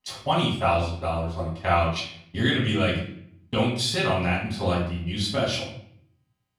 twenty thousand dollars on a couch, you're gonna be like, "Don't sit on that until I deem you special."